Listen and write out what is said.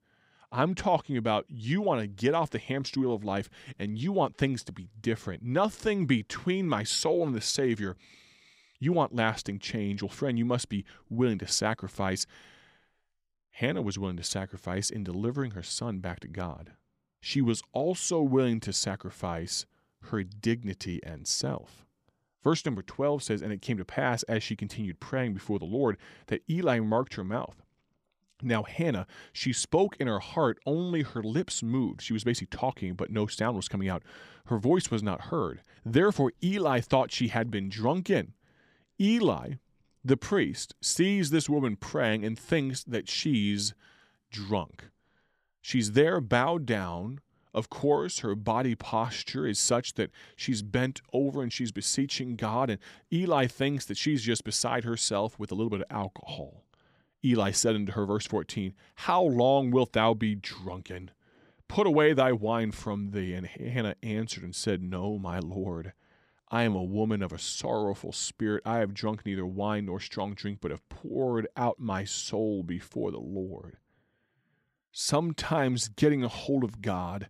I'm talking about you want to get off the hamster wheel of life and you want things to be different. Nothing between my soul and the Savior. You want lasting change. Well, friend, you must be willing to sacrifice. Hannah was willing to sacrifice in delivering her son back to God. She was also willing to sacrifice her dignity and self. Verse number 12 says And it came to pass, as she continued praying before the Lord, that Eli marked her mouth. Now, Hannah, she spoke in her heart, only her lips moved. She was basically talking, but no sound was coming out. Her voice was not heard. Therefore, Eli thought she had been drunken. Eli, the priest, sees this woman praying and thinks that she's drunk. She's there, bowed down. Of course, her body posture is such that she's bent over and she's beseeching God. And Eli thinks that she's just beside herself with a little bit of alcohol. Eli said unto her, verse 14, How long wilt thou be drunken? Put away thy wine from thee. And Hannah answered and said, No, my Lord, I am a woman of a sorrowful spirit. I have drunk neither wine nor strong drink, but have poured out my soul before the Lord. Sometimes getting a hold of God